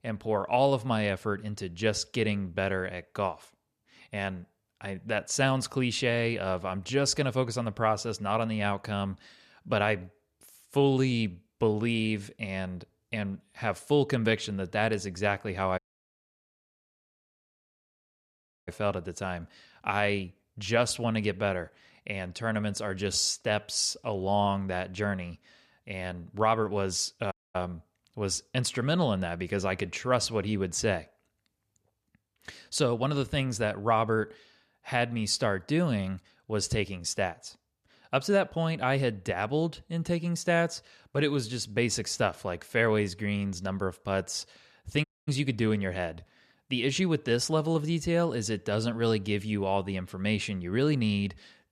And pour all of my effort into just getting better at golf, and I, that sounds cliche. Of I'm just gonna focus on the process, not on the outcome. But I fully believe and and have full conviction that that is exactly how I felt at the time. I just want to get better, and tournaments are just steps along that journey. And Robert was um, was instrumental in that because I could trust what he would say. So, one of the things that Robert had me start doing was taking stats. Up to that point, I had dabbled in taking stats, but it was just basic stuff like fairways, greens, number of putts, things you could do in your head. The issue with this level of detail is it doesn't really give you all the information you really need